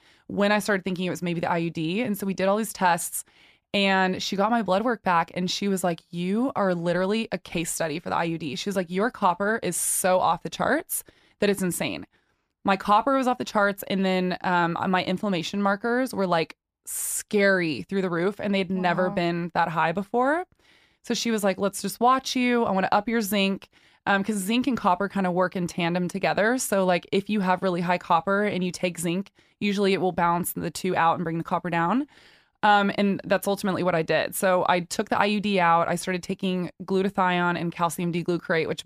when I started thinking it was maybe the IUD. And so we did all these tests, and she got my blood work back. And she was like, You are literally a case study for the IUD. She was like, Your copper is so off the charts that it's insane. My copper was off the charts and then um, my inflammation markers were like scary through the roof and they'd wow. never been that high before. So she was like, let's just watch you. I want to up your zinc because um, zinc and copper kind of work in tandem together. So like if you have really high copper and you take zinc, usually it will balance the two out and bring the copper down. Um, and that's ultimately what I did. So I took the IUD out. I started taking glutathione and calcium deglucrate, which